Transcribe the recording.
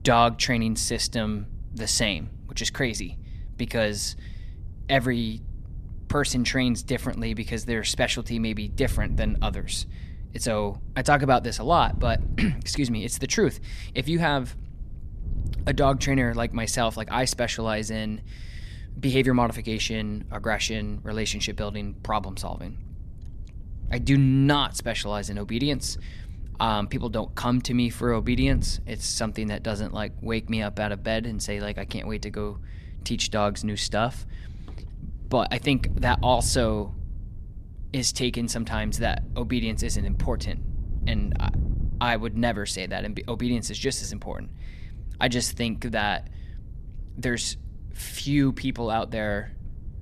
dog training system the same which is crazy because every person trains differently because their specialty may be different than others and so i talk about this a lot but excuse me it's the truth if you have a dog trainer like myself like i specialize in behavior modification aggression relationship building problem solving i do not specialize in obedience um, people don't come to me for obedience it's something that doesn't like wake me up out of bed and say like i can't wait to go teach dogs new stuff but i think that also is taken sometimes that obedience isn't important and i would never say that obedience is just as important i just think that there's Few people out there